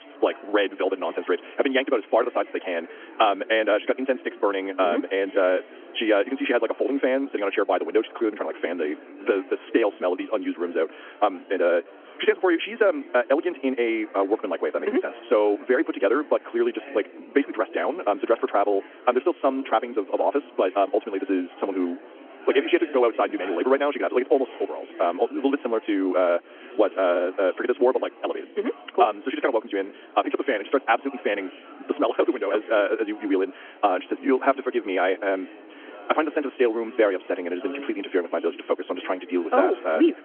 like red velvet nonsense drapes have been yanked about as far to the sides as they can um and uh she's got incense sticks burning um mm-hmm. and uh she uh you can see she has like a folding fan sitting on a chair by the window she's clearly been trying to like fan the the the stale smell of these unused rooms out. Um, and uh, she stands before you. She's um, uh, elegant in a uh, workmanlike way, if that makes mm-hmm. any sense. So very put together, but clearly just like basically dressed down. Um, so dressed for travel. Um, there's still some trappings of, of office, but um, ultimately, this is someone who. Like if she had to go outside and do manual labor right now, she could have. Abs- like it's almost overalls, um, a little bit similar to uh, what uh, uh, Prickadis wore, but like elevated. Mm-hmm. Cool. Um, so she just kind of welcomes you in, uh, picks up the fan, and just starts absently fanning the smell out the window oh. as uh as you you wheel in, uh, and she says, "You'll have to forgive me. I am." Um, I find the scent of a stale room very upsetting, and it has been completely interfering with my ability to focus. So I'm just trying to deal with oh, that. Oh, uh, please